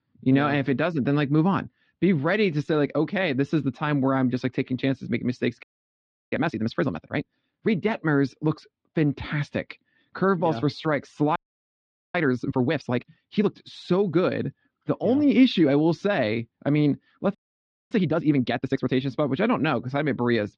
you know. And if it doesn't, then like move on. Be ready to say, like, okay, this is the time where I'm just like taking chances, making mistakes, get messy. The Miss Frizzle method, right? Reed Detmers looks fantastic curveballs yeah. for strikes sliders for whiffs like he looked so good the yeah. only issue i will say i mean let's say he does even get the sixth rotation spot which i don't know because i made mean, Berea's